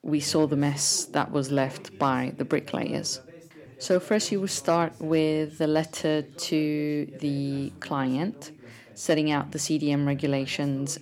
we saw the mess that was left by the bricklayers. So, first, you will start with the letter to the client setting out the CDM regulations